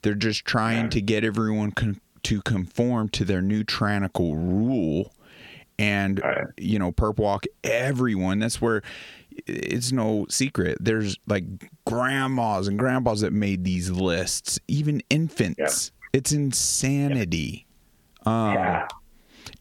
they're just trying yeah. to get everyone con- to conform to their new rule and right. you know perp walk everyone that's where it's no secret there's like grandmas and grandpas that made these lists even infants yeah. it's insanity yeah. um